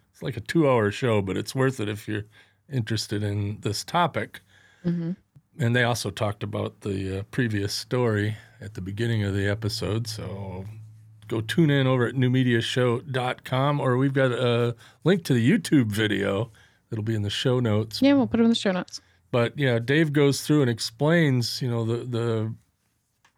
It's like a two hour show, but it's worth it if you're interested in this topic. Mm-hmm. And they also talked about the uh, previous story at the beginning of the episode. So go tune in over at newmediashow.com or we've got a link to the YouTube video that'll be in the show notes yeah we'll put it in the show notes but yeah Dave goes through and explains you know the the